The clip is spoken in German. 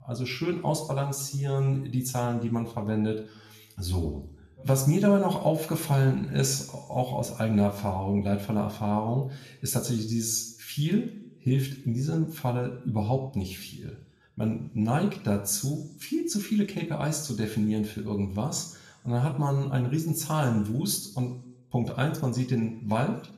Also schön ausbalancieren die Zahlen, die man verwendet. So. Was mir dabei noch aufgefallen ist, auch aus eigener Erfahrung, leidvoller Erfahrung, ist tatsächlich dieses viel hilft in diesem Falle überhaupt nicht viel. Man neigt dazu, viel zu viele KPIs zu definieren für irgendwas. Und dann hat man einen riesen Zahlenwust. Und Punkt eins, man sieht den Wald